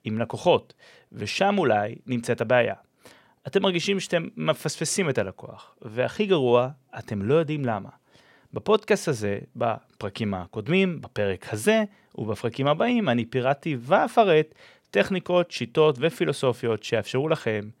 עם לקוחות, ושם אולי נמצאת הבעיה. אתם מרגישים שאתם מפספסים את הלקוח, והכי גרוע, אתם לא יודעים למה. בפודקאסט הזה, בפרקים הקודמים, בפרק הזה, ובפרקים הבאים, אני פירטתי ואפרט טכניקות, שיטות ופילוסופיות שיאפשרו לכם